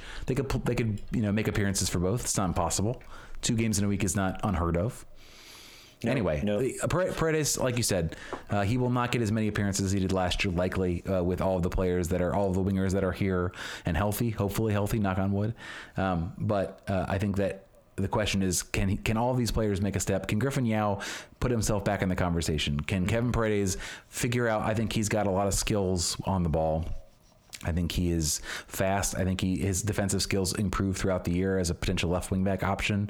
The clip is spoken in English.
They could, they could, you know, make appearances for both. It's not impossible. Two games in a week is not unheard of. No, anyway, no. Paredes, like you said, uh, he will not get as many appearances as he did last year. Likely, uh, with all of the players that are all of the wingers that are here and healthy, hopefully healthy. Knock on wood. Um, but uh, I think that the question is: Can he, can all of these players make a step? Can Griffin Yao put himself back in the conversation? Can Kevin Paredes figure out? I think he's got a lot of skills on the ball. I think he is fast. I think he his defensive skills improve throughout the year as a potential left wingback back option